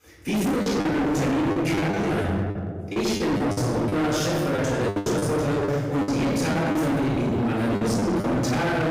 Wie führe ich in meinem Unternehmen KI ein? Ich bin Horst von Butler, Chefredakteur der Wirtschaftswoche. Und jeden Tag liefern wir Ihnen Analysen, Kommentare,